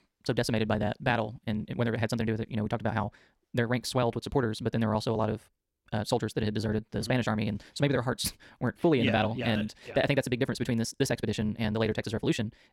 so decimated by that battle and, and whether it had something to do with it. you know, we talked about how their ranks swelled with supporters, but then there were also a lot of uh, soldiers that had deserted the mm-hmm. spanish army. and so maybe their hearts weren't fully in yeah, the battle. Yeah, and that, yeah. th- i think that's a big difference between this, this expedition and the later texas revolution